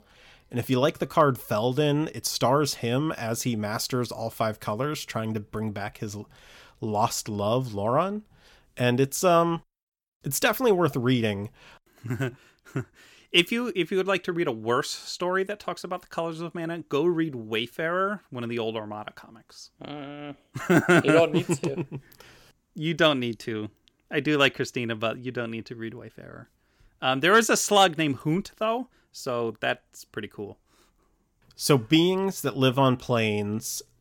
And if you like the card Felden, it stars him as he masters all five colors, trying to bring back his lost love, Lauren. And it's um, it's definitely worth reading. If you, if you would like to read a worse story that talks about the colors of mana, go read Wayfarer, one of the old Armada comics. Uh, you don't need to. you don't need to. I do like Christina, but you don't need to read Wayfarer. Um, there is a slug named Hunt, though, so that's pretty cool. So beings that live on planes